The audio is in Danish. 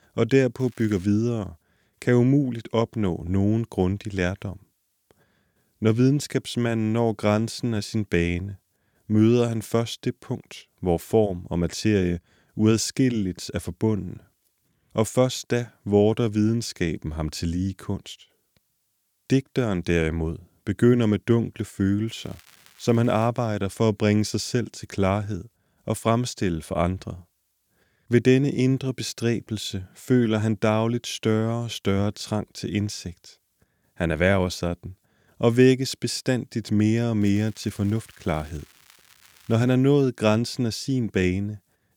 og derpå bygger videre, kan umuligt opnå nogen grundig lærdom. Når videnskabsmanden når grænsen af sin bane, møder han først det punkt, hvor form og materie uadskilleligt er forbundet og først da vorder videnskaben ham til lige kunst. Digteren derimod begynder med dunkle følelser, som han arbejder for at bringe sig selv til klarhed og fremstille for andre. Ved denne indre bestræbelse føler han dagligt større og større trang til indsigt. Han erhverver sig den, og vækkes bestandigt mere og mere til fornuftklarhed. Når han er nået grænsen af sin bane,